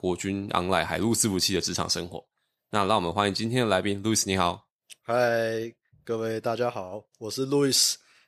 军 online 海陆伺服器的职场生活。那让我们欢迎今天的来宾 Louis 你好，嗨，各位大家好，我是 l u i s